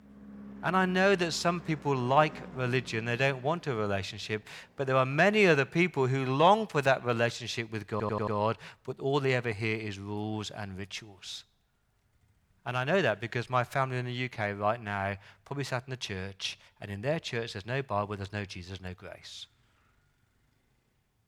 and i know that some people like religion they don't want a relationship but there are many other people who long for that relationship with god but all they ever hear is rules and rituals and i know that because my family in the uk right now probably sat in the church and in their church there's no bible there's no jesus no grace